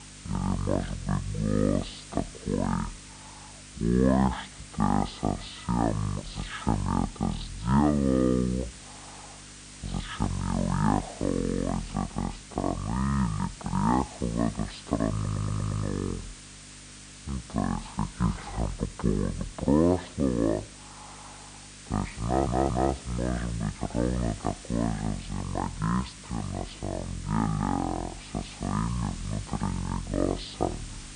или может быть голос такой. Ой, что-то я совсем. Зачем я это сделал? Зачем я уехал из этой страны или приехал в эту страну? Ну, то есть какие-то по поводу прошлого. То есть у нас может быть ровно такое же взаимодействие на самом деле со своими внутренними голосами.